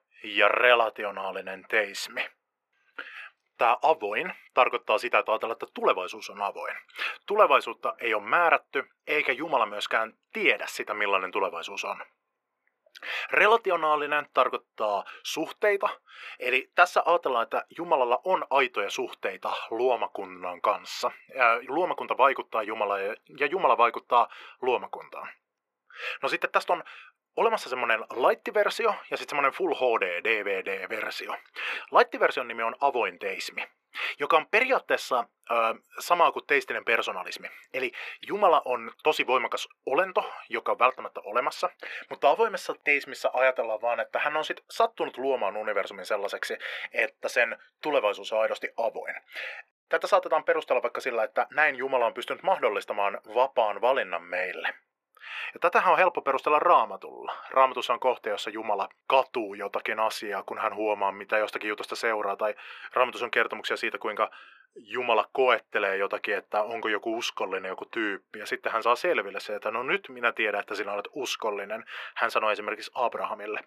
ja relationaalinen teismi. Tämä avoin tarkoittaa sitä, että ajatella, että tulevaisuus on avoin. Tulevaisuutta ei ole määrätty, eikä Jumala myöskään tiedä sitä, millainen tulevaisuus on. Relationaalinen tarkoittaa suhteita, eli tässä ajatellaan, että Jumalalla on aitoja suhteita luomakunnan kanssa. Ja luomakunta vaikuttaa Jumalaan ja Jumala vaikuttaa luomakuntaan. No sitten tästä on olemassa semmoinen laittiversio ja sitten semmoinen full HD DVD-versio. Laittiversion nimi on Avointeismi joka on periaatteessa sama kuin teistinen personalismi. Eli Jumala on tosi voimakas olento, joka on välttämättä olemassa, mutta avoimessa teismissä ajatellaan vaan, että hän on sitten sattunut luomaan universumin sellaiseksi, että sen tulevaisuus on aidosti avoin. Tätä saatetaan perustella vaikka sillä, että näin Jumala on pystynyt mahdollistamaan vapaan valinnan meille. Ja tätähän on helppo perustella raamatulla. Raamatussa on kohta, jossa Jumala katuu jotakin asiaa, kun hän huomaa, mitä jostakin jutusta seuraa. Tai raamatus on kertomuksia siitä, kuinka Jumala koettelee jotakin, että onko joku uskollinen joku tyyppi. Ja sitten hän saa selville se, että no nyt minä tiedän, että sinä olet uskollinen. Hän sanoi esimerkiksi Abrahamille,